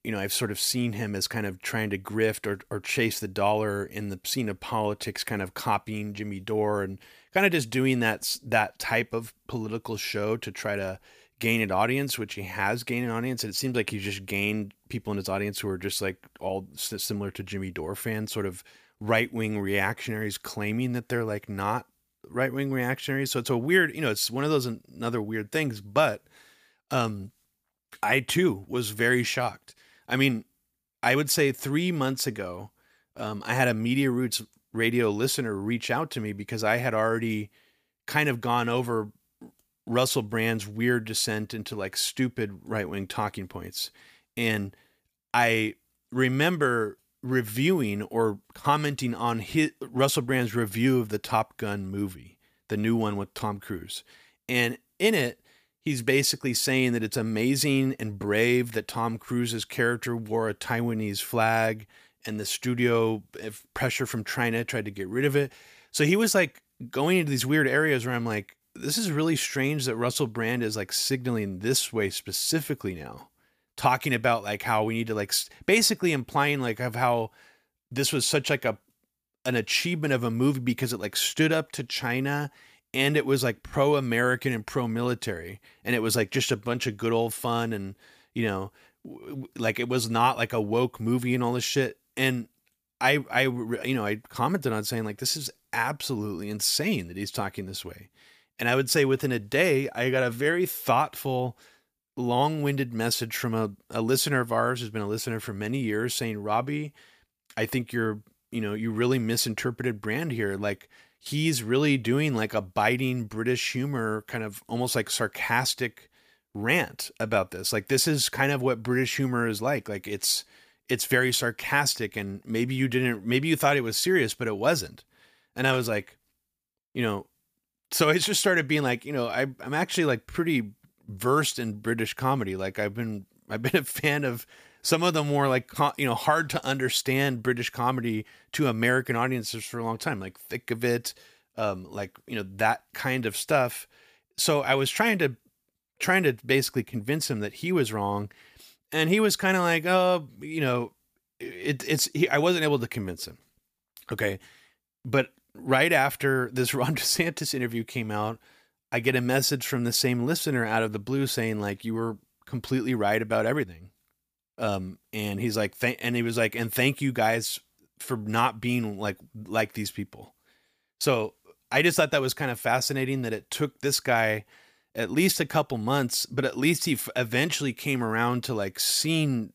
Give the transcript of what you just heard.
you know, I've sort of seen him as kind of trying to grift or, or chase the dollar in the scene of politics, kind of copying Jimmy Dore and kind of just doing that, that type of political show to try to gain an audience, which he has gained an audience. And it seems like he's just gained people in his audience who are just like all similar to Jimmy Dore fans, sort of right wing reactionaries claiming that they're like not right wing reactionaries. So it's a weird, you know, it's one of those another weird things. But um, I too was very shocked i mean i would say three months ago um, i had a media roots radio listener reach out to me because i had already kind of gone over russell brand's weird descent into like stupid right-wing talking points and i remember reviewing or commenting on his russell brand's review of the top gun movie the new one with tom cruise and in it he's basically saying that it's amazing and brave that tom cruise's character wore a taiwanese flag and the studio pressure from china tried to get rid of it so he was like going into these weird areas where i'm like this is really strange that russell brand is like signaling this way specifically now talking about like how we need to like basically implying like of how this was such like a an achievement of a movie because it like stood up to china and it was like pro-american and pro-military and it was like just a bunch of good old fun and you know w- w- like it was not like a woke movie and all this shit and i i you know i commented on it saying like this is absolutely insane that he's talking this way and i would say within a day i got a very thoughtful long-winded message from a, a listener of ours who's been a listener for many years saying robbie i think you're you know you really misinterpreted brand here like He's really doing like a biting British humor kind of almost like sarcastic rant about this like this is kind of what British humor is like like it's it's very sarcastic and maybe you didn't maybe you thought it was serious but it wasn't and I was like you know so I just started being like you know I I'm actually like pretty versed in British comedy like I've been I've been a fan of some of them were like you know hard to understand British comedy to American audiences for a long time like thick of it um, like you know that kind of stuff so I was trying to trying to basically convince him that he was wrong and he was kind of like oh you know it, it's he I wasn't able to convince him okay but right after this Ron DeSantis interview came out, I get a message from the same listener out of the blue saying like you were completely right about everything um and he's like th- and he was like and thank you guys for not being like like these people. So I just thought that was kind of fascinating that it took this guy at least a couple months but at least he f- eventually came around to like seeing